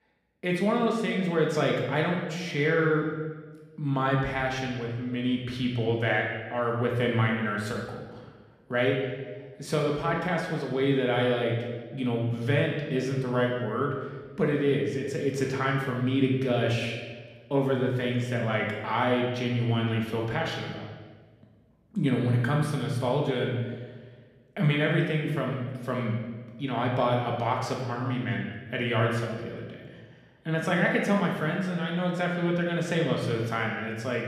it's one of those things where it's like I don't share my passion with many people that are within my inner circle, right? So the podcast was a way that I like, you know, vent isn't the right word, but it is. it's it's a time for me to gush over the things that like I genuinely feel passionate about. You know, when it comes to nostalgia and, I mean everything from from, you know, I bought a box of army men at a yard sale the other day, and it's like I could tell my friends, and I know exactly what they're gonna say most of the time, and it's